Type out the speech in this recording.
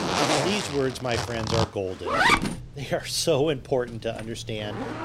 These words, my friends, are golden. They are so important to understand